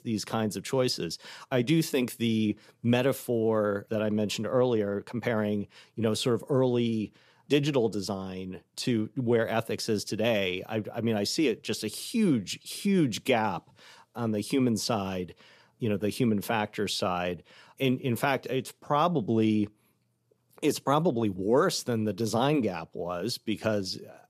these kinds of choices. I do think the metaphor that I mentioned earlier, comparing, you know, sort of early digital design to where ethics is today, I, I mean, I see it just a huge, huge gap on the human side, you know, the human factor side. And in fact, it's probably, it's probably worse than the design gap was, because